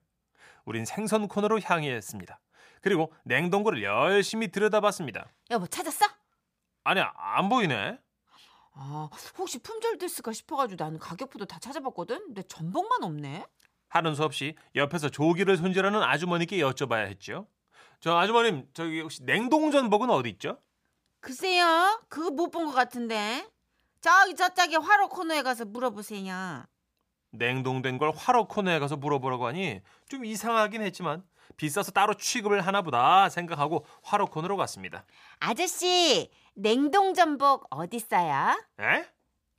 우린 생선 코너로 향 했습니다 그리고 냉동고를 열심히 들여다봤습니다 여보 찾았어? 아니야 안 보이네 아 혹시 품절됐을까 싶어가지고 난 가격표도 다 찾아봤거든 근데 전복만 없네 하는 수 없이 옆에서 조기를 손질하는 아주머니께 여쭤봐야 했죠 저 아주머님 저기 혹시 냉동 전복은 어디 있죠? 글쎄요 그거 못본것 같은데 저, 저, 저, 저기 저쪽에 화로 코너에 가서 물어보세요 냉동된 걸 화로 코너에 가서 물어보라고 하니 좀 이상하긴 했지만 비싸서 따로 취급을 하나보다 생각하고 화로 코너로 갔습니다. 아저씨, 냉동 전복 어디 있어요? 에?